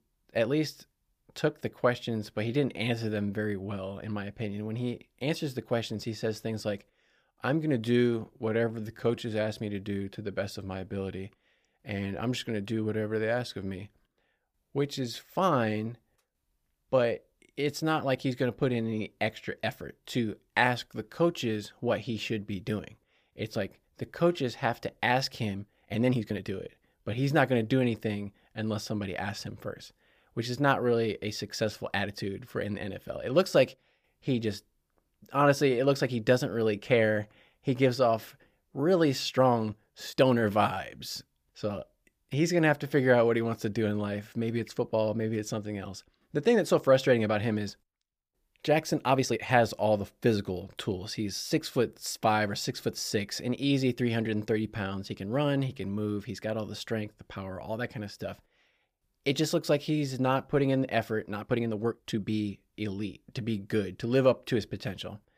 at least took the questions, but he didn't answer them very well, in my opinion. When he answers the questions, he says things like, I'm going to do whatever the coaches ask me to do to the best of my ability. And I'm just going to do whatever they ask of me, which is fine. But it's not like he's going to put in any extra effort to ask the coaches what he should be doing. It's like the coaches have to ask him and then he's going to do it. But he's not going to do anything unless somebody asks him first, which is not really a successful attitude for in the NFL. It looks like he just, honestly, it looks like he doesn't really care. He gives off really strong stoner vibes. So, He's going to have to figure out what he wants to do in life. Maybe it's football. Maybe it's something else. The thing that's so frustrating about him is Jackson obviously has all the physical tools. He's six foot five or six foot six, an easy 330 pounds. He can run. He can move. He's got all the strength, the power, all that kind of stuff. It just looks like he's not putting in the effort, not putting in the work to be elite, to be good, to live up to his potential.